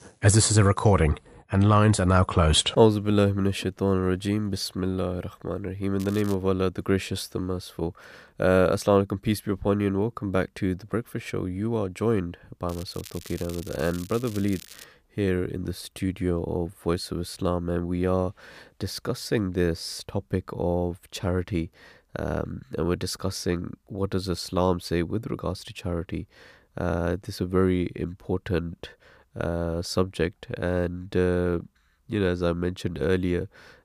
as this is a recording. And lines are now closed. In the name of Allah, the gracious, the merciful. Uh peace be upon you, and welcome back to the Breakfast Show. You are joined by myself Tokid Ahmed, and Brother Walid here in the studio of Voice of Islam and we are discussing this topic of charity. Um and we're discussing what does Islam say with regards to charity. Uh this is a very important uh, subject and uh, you know as I mentioned earlier